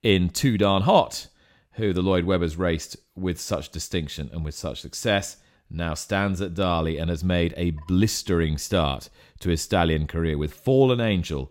in too darn hot who the lloyd webbers raced with such distinction and with such success now stands at Dali and has made a blistering start to his stallion career with Fallen Angel,